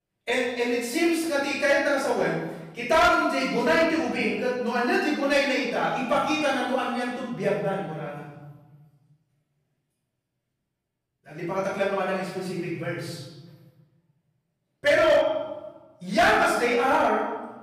and and it seems nga ti kayat nga sawen kita um gunay ti ubing ket no anya gunay na ita ipakita na no anyan tut biagnan na Nalipatak lang noon ng specific verse. Pero, young as they are,